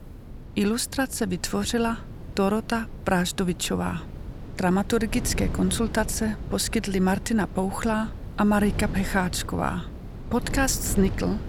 Ilustrace vytvořila Torota Práždovičová. Dramaturgické konzultace poskytli Martina Pouchla a Marika Pecháčková. Podcast vznikl